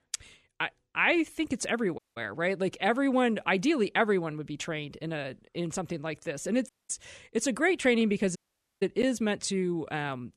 i think it's everywhere right like everyone ideally everyone would be trained in a in something like this and it's it's a great training because it is meant to um,